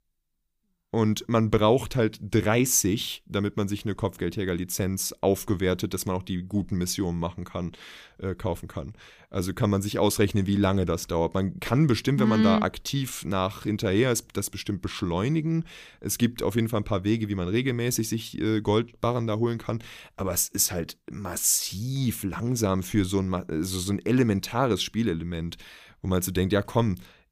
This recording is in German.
Und man braucht halt 30, damit man sich eine Kopfgeldjäger-Lizenz aufgewertet, dass man auch die guten Missionen machen kann, äh, kaufen kann. Also kann man sich ausrechnen, wie lange das dauert. Man kann bestimmt, wenn mhm. man da aktiv nach hinterher ist, das bestimmt beschleunigen. Es gibt auf jeden Fall ein paar Wege, wie man regelmäßig sich äh, Goldbarren da holen kann. Aber es ist halt massiv langsam für so ein, also so ein elementares Spielelement, wo man so also denkt, ja komm